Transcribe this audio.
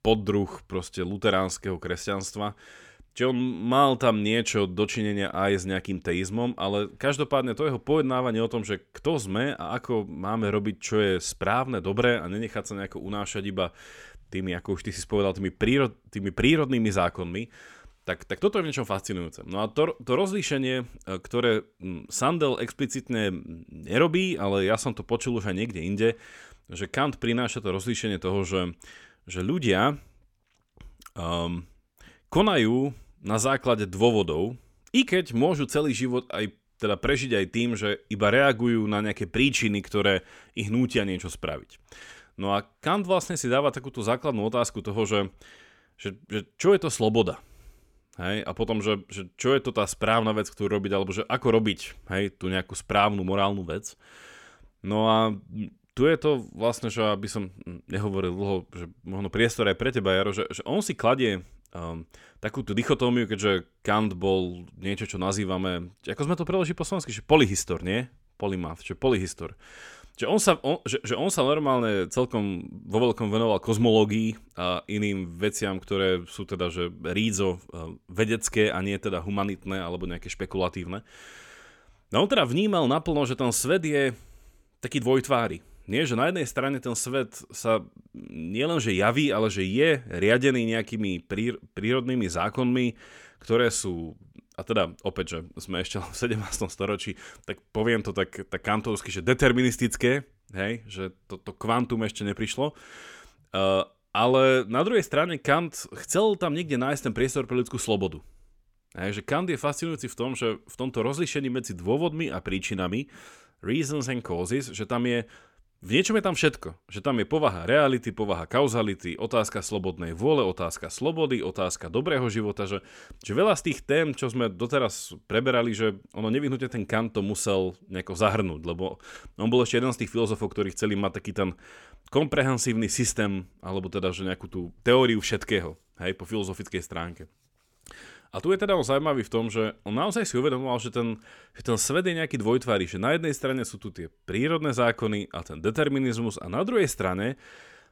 podruh proste luteránskeho kresťanstva. Čiže on mal tam niečo dočinenia aj s nejakým teizmom, ale každopádne to jeho pojednávanie o tom, že kto sme a ako máme robiť, čo je správne, dobré a nenechať sa nejako unášať iba tými, ako už ty si povedal, tými, prírod, tými, prírodnými zákonmi, tak, tak, toto je v niečom fascinujúce. No a to, to rozlíšenie, ktoré Sandel explicitne nerobí, ale ja som to počul už aj niekde inde, že Kant prináša to rozlíšenie toho, že, že ľudia um, konajú na základe dôvodov, i keď môžu celý život aj teda prežiť aj tým, že iba reagujú na nejaké príčiny, ktoré ich nútia niečo spraviť. No a Kant vlastne si dáva takúto základnú otázku toho, že, že, že čo je to sloboda? Hej? A potom, že, že, čo je to tá správna vec, ktorú robiť, alebo že ako robiť hej, tú nejakú správnu morálnu vec? No a tu je to vlastne, že aby som nehovoril dlho, že možno priestor aj pre teba, Jaro, že, že on si kladie um, takúto dichotómiu, keďže Kant bol niečo, čo nazývame, či ako sme to preložili po slovensky, že polyhistor, nie? Polymath, čo polyhistor. Že on, sa, on, že, že, on sa normálne celkom vo veľkom venoval kozmológii a iným veciam, ktoré sú teda že rídzo vedecké a nie teda humanitné alebo nejaké špekulatívne. No on teda vnímal naplno, že ten svet je taký dvojtvári. Nie, že na jednej strane ten svet sa nielenže javí, ale že je riadený nejakými prí, prírodnými zákonmi, ktoré sú a teda opäť, že sme ešte v 17. storočí, tak poviem to tak, tak kantovsky, že deterministické, hej, že toto to kvantum ešte neprišlo, uh, ale na druhej strane Kant chcel tam niekde nájsť ten priestor pre ľudskú slobodu. Takže Kant je fascinujúci v tom, že v tomto rozlišení medzi dôvodmi a príčinami, reasons and causes, že tam je v niečom je tam všetko. Že tam je povaha reality, povaha kauzality, otázka slobodnej vôle, otázka slobody, otázka dobrého života. Že, že, veľa z tých tém, čo sme doteraz preberali, že ono nevyhnutne ten Kant to musel nejako zahrnúť. Lebo on bol ešte jeden z tých filozofov, ktorí chceli mať taký ten komprehensívny systém, alebo teda že nejakú tú teóriu všetkého aj po filozofickej stránke. A tu je teda on zaujímavý v tom, že on naozaj si uvedomoval, že ten, že ten svet je nejaký dvojtváry, že na jednej strane sú tu tie prírodné zákony a ten determinizmus a na druhej strane